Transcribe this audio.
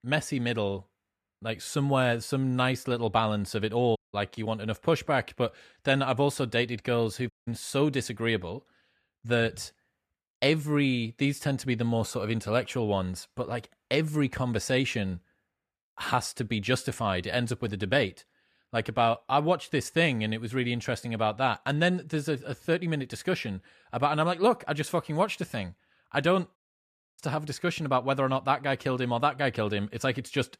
messy middle like somewhere some nice little balance of it all like you want enough pushback but then I've also dated girls who've been so disagreeable that every these tend to be the more sort of intellectual ones but like every conversation has to be justified it ends up with a debate like about i watched this thing and it was really interesting about that and then there's a, a 30 minute discussion about and i'm like look i just fucking watched a thing i don't to have a discussion about whether or not that guy killed him or that guy killed him it's like it's just